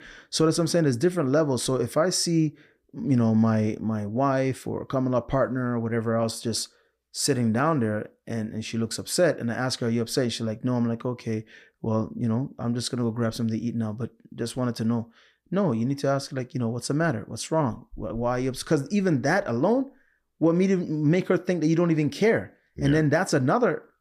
So that's what I'm saying. There's different levels. So if I see, you know, my, my wife or a common law partner or whatever else just, Sitting down there, and, and she looks upset. And I ask her, "Are you upset?" She's like, "No." I'm like, "Okay. Well, you know, I'm just gonna go grab something to eat now." But just wanted to know. No, you need to ask like, you know, what's the matter? What's wrong? Why are you Because even that alone will make her think that you don't even care. And yeah. then that's another